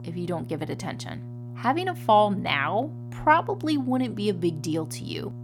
if you don't give it attention. Having a fall now probably wouldn't be a big deal to you.